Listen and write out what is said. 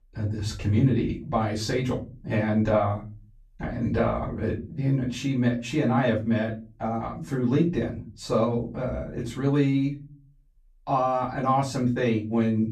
and this this community by Sajal and uh, and uh, it, you know, she met she and I have met uh, through LinkedIn, so uh, it's really. Uh, an awesome thing when